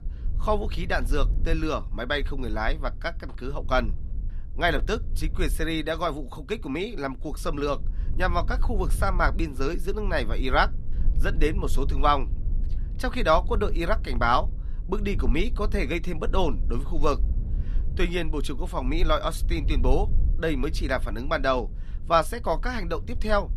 kho vũ khí đạn dược, tên lửa, máy bay không người lái và các căn cứ hậu cần. Ngay lập tức, chính quyền Syria đã gọi vụ không kích của Mỹ là cuộc xâm lược nhằm vào các khu vực sa mạc biên giới giữa nước này và Iraq, dẫn đến một số thương vong. Trong khi đó, quân đội Iraq cảnh báo bước đi của Mỹ có thể gây thêm bất ổn đối với khu vực. Tuy nhiên, Bộ trưởng Quốc phòng Mỹ Lloyd Austin tuyên bố đây mới chỉ là phản ứng ban đầu và sẽ có các hành động tiếp theo